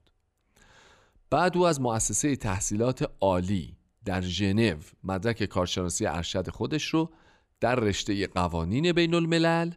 بعد او از مؤسسه تحصیلات عالی در ژنو مدرک کارشناسی ارشد خودش رو در رشته قوانین بین الملل